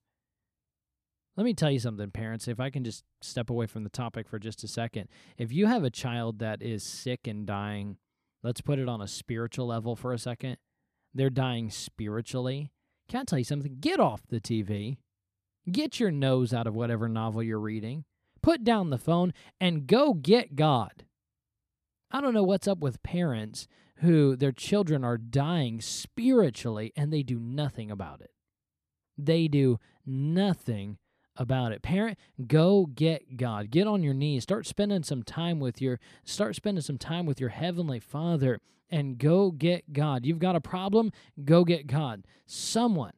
Let me tell you something, parents, if I can just step away from the topic for just a second. If you have a child that is sick and dying, let's put it on a spiritual level for a second, they're dying spiritually. Can I tell you something? Get off the TV, get your nose out of whatever novel you're reading, put down the phone, and go get God. I don't know what's up with parents who their children are dying spiritually and they do nothing about it. They do nothing about it. Parent, go get God. Get on your knees, start spending some time with your start spending some time with your heavenly Father and go get God. You've got a problem? Go get God. Someone,